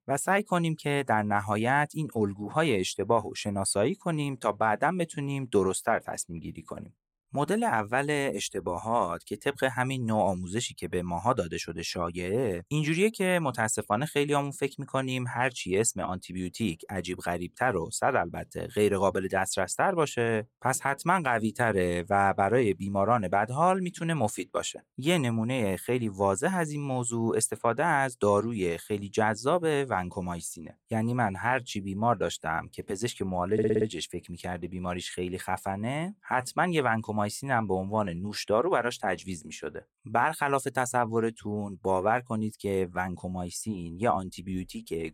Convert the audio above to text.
و سعی کنیم که در نهایت این الگوهای اشتباه رو شناسایی کنیم تا بعدا بتونیم درستتر تصمیم گیری کنیم مدل اول اشتباهات که طبق همین نوع آموزشی که به ماها داده شده شایعه اینجوریه که متاسفانه خیلی همون فکر میکنیم هرچی اسم آنتیبیوتیک عجیب غریبتر و سر البته غیر قابل دسترستر باشه پس حتما قوی تره و برای بیماران بدحال میتونه مفید باشه یه نمونه خیلی واضح از این موضوع استفاده از داروی خیلی جذاب ونکومایسینه یعنی من هرچی بیمار داشتم که پزشک معالجش فکر میکرده بیماریش خیلی خفنه حتما یه ونکومایسین هم به عنوان نوشدارو براش تجویز می شده. برخلاف تصورتون باور کنید که ونکومایسین یه آنتیبیوتیک